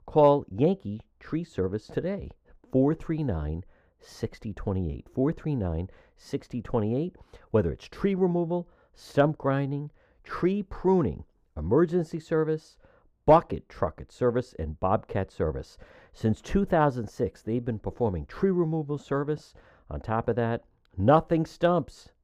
Call Yankee Tree Service today. 439 Sixty twenty eight four three nine sixty twenty eight. Whether it's tree removal, stump grinding, tree pruning, emergency service, bucket truck service, and Bobcat service. Since two thousand six, they've been performing tree removal service. On top of that, nothing stumps